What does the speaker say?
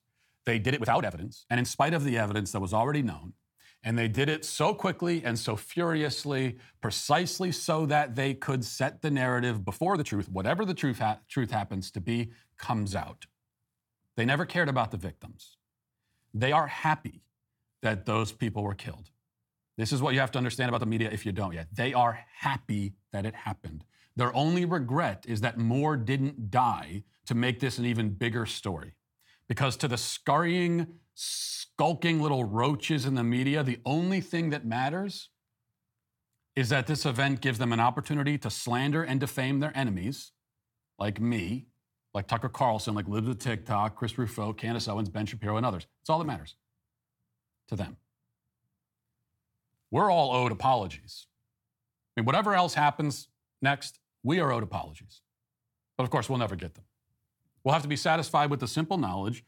They did it without evidence, and in spite of the evidence that was already known, and they did it so quickly and so furiously precisely so that they could set the narrative before the truth whatever the truth, ha- truth happens to be comes out they never cared about the victims they are happy that those people were killed this is what you have to understand about the media if you don't yet they are happy that it happened their only regret is that more didn't die to make this an even bigger story because to the scurrying sc- Gulking little roaches in the media, the only thing that matters is that this event gives them an opportunity to slander and defame their enemies, like me, like Tucker Carlson, like Live the TikTok, Chris Ruffo, Candace Owens, Ben Shapiro, and others. It's all that matters to them. We're all owed apologies. I mean, whatever else happens next, we are owed apologies. But of course, we'll never get them. We'll have to be satisfied with the simple knowledge.